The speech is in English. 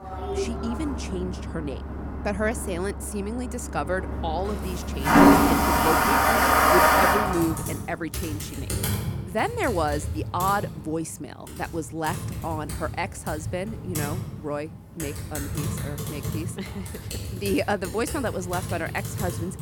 She even changed her name. But her assailant seemingly discovered all of these changes and could locate her with every move and every change she made. Then there was the odd voicemail that was left on her ex husband. You know, Roy, make unpeace or make peace. the, uh, the voicemail that was left on her ex husband's